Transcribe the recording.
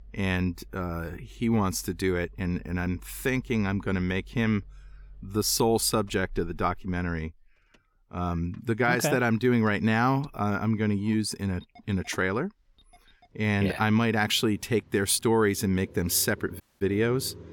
And uh, he wants to do it. And, and I'm thinking I'm going to make him the sole subject of the documentary. Um, the guys okay. that I'm doing right now, uh, I'm going to use in a, in a trailer. And yeah. I might actually take their stories and make them separate videos.